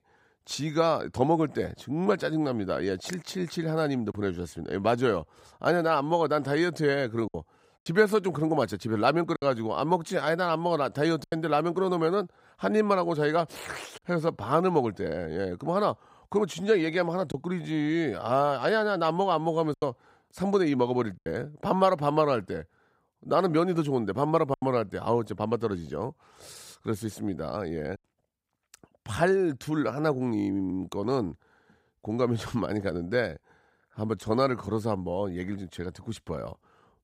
지가 더 먹을 때. 정말 짜증납니다. 예, 777 하나님도 보내주셨습니다. 예, 맞아요. 아니야, 나안 먹어. 난 다이어트해. 그러고. 집에서 좀 그런 거 맞죠? 집에 라면 끓여가지고. 안 먹지? 아니, 난안 먹어. 다이어트했는데 라면 끓여놓으면 한 입만 하고 자기가 해서 반을 먹을 때. 예, 그럼 하나. 그럼 진작 얘기하면 하나 더 끓이지. 아, 아니야, 아니야 난안 먹어. 안 먹어. 하면서 3분의 2 먹어버릴 때. 반 말어. 반말로할 때. 나는 면이 더 좋은데 밥 말아 밥 말할 때 아우 이제 밥맛 떨어지죠. 그럴 수 있습니다. 예. 팔둘 하나 공님 거는 공감이 좀 많이 가는데 한번 전화를 걸어서 한번 얘기를 좀 제가 듣고 싶어요.